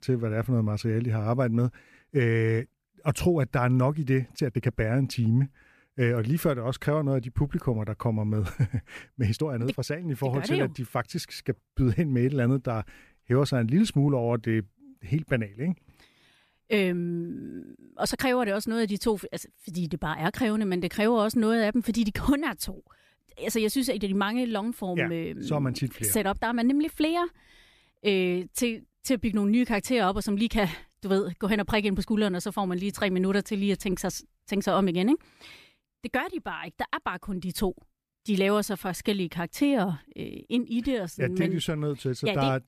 til, hvad det er for noget materiale, de har arbejdet med. Øh, og tro, at der er nok i det, til at det kan bære en time. Øh, og lige før det også kræver noget af de publikummer, der kommer med med historier ned fra salen, i forhold til, at de faktisk skal byde hen med et eller andet, der hæver sig en lille smule over det helt banale, ikke? Øhm, og så kræver det også noget af de to, altså, fordi det bare er krævende, men det kræver også noget af dem, fordi de kun er to. Altså, jeg synes, at i de mange longform ja, er man setup op, der er man nemlig flere øh, til, til, at bygge nogle nye karakterer op, og som lige kan, du ved, gå hen og prikke ind på skulderen, og så får man lige tre minutter til lige at tænke sig, tænke sig om igen, ikke? Det gør de bare ikke. Der er bare kun de to de laver sig forskellige karakterer øh, ind i det. Og sådan, ja, det er men... de sådan til. Så ja, der det... Er,